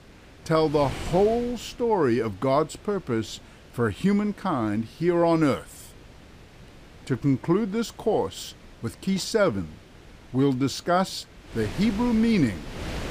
tell the whole story of god's purpose for humankind here on earth to conclude this course with key 7 we'll discuss the Hebrew meaning